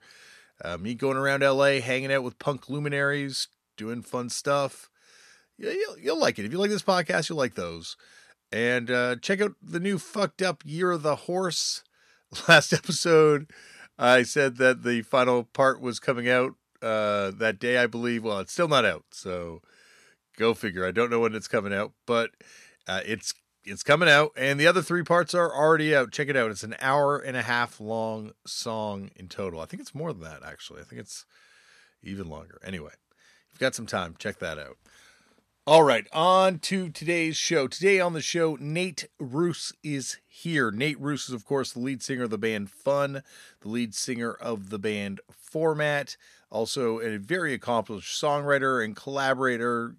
Uh, me going around la hanging out with punk luminaries doing fun stuff you, you'll, you'll like it if you like this podcast you'll like those and uh check out the new fucked up year of the horse last episode i said that the final part was coming out uh that day i believe well it's still not out so go figure i don't know when it's coming out but uh it's it's coming out, and the other three parts are already out. Check it out. It's an hour and a half long song in total. I think it's more than that, actually. I think it's even longer. Anyway, you've got some time. Check that out. All right, on to today's show. Today on the show, Nate Roos is here. Nate Roos is, of course, the lead singer of the band Fun, the lead singer of the band Format. Also a very accomplished songwriter and collaborator.